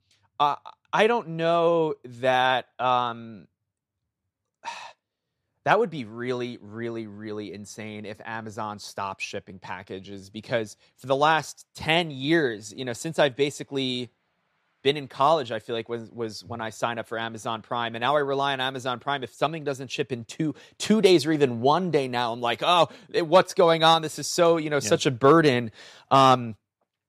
uh, I don't know that. Um, That would be really, really, really insane if Amazon stopped shipping packages because for the last 10 years, you know, since I've basically been in college, I feel like was, was when I signed up for Amazon Prime. And now I rely on Amazon Prime. If something doesn't ship in two, two days or even one day now, I'm like, oh, what's going on? This is so, you know, yeah. such a burden. Um,